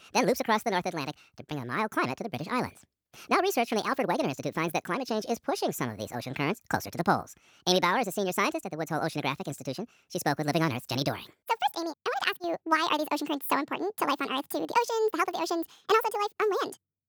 then loops across the North Atlantic to bring a mild climate to the British Islands. Now, research from the Alfred Wegener Institute finds that climate change is pushing some of these ocean currents closer to the poles. Amy Bauer is a senior scientist at the Woods Hole Oceanographic Institution. She spoke with Living on Earth, Jenny Doring. So first Amy, I wanted to ask you why are these ocean currents so important to life on Earth, to the oceans, the health of the oceans, and also to life on land?